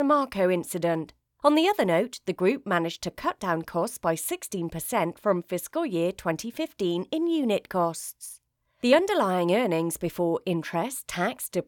incident. On the other note, the group managed to cut down costs by 16% from fiscal year 2015 in unit costs. The underlying earnings before interest, tax,